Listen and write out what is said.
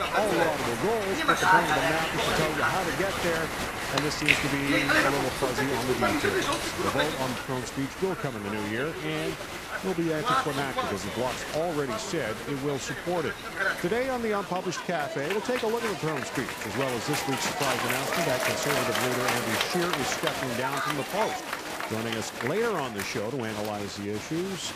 All laudable goals, but the point of a map is to tell you how to get there, and this seems to be a little fuzzy on the details. The vote on the throne speech will come in the new year, and will be anticlimactic. As the bloc's already said, it will support it. Today on the Unpublished Cafe, we'll take a look at the throne speech, as well as this week's surprise announcement that Conservative leader Andrew Scheer is stepping down from the post. Joining us later on the show to analyze the issues,